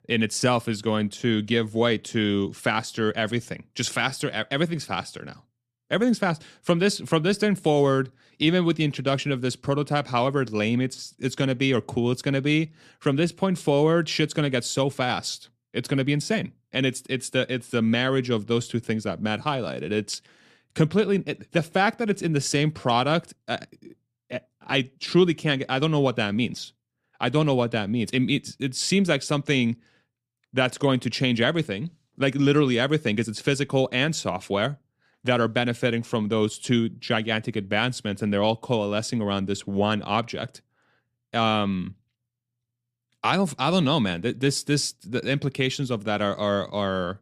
in itself is going to give way to faster everything just faster everything's faster now everything's fast from this from this then forward even with the introduction of this prototype however lame it's it's going to be or cool it's going to be from this point forward shit's going to get so fast it's going to be insane and it's it's the it's the marriage of those two things that matt highlighted it's completely it, the fact that it's in the same product uh, i truly can't get, i don't know what that means i don't know what that means it, it seems like something that's going to change everything, like literally everything, because it's physical and software that are benefiting from those two gigantic advancements, and they're all coalescing around this one object. Um, I don't, I don't know, man. This, this, the implications of that are, are are